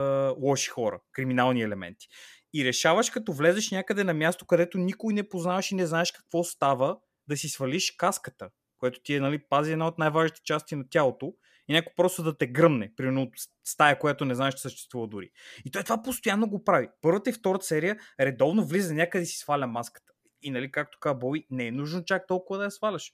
лоши хора, криминални елементи. И решаваш, като влезеш някъде на място, където никой не познаваш и не знаеш какво става, да си свалиш каската което ти е, нали, пази една от най-важните части на тялото и някой просто да те гръмне, примерно от стая, която не знаеш, че съществува дори. И той това постоянно го прави. Първата и втората серия редовно влиза някъде си сваля маската. И, нали, както каза Боби, не е нужно чак толкова да я сваляш.